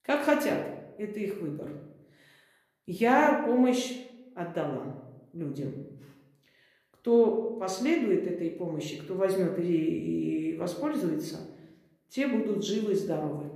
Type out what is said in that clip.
как хотят, это их выбор. Я помощь отдала людям. Кто последует этой помощи, кто возьмет и, и воспользуется, те будут живы и здоровы.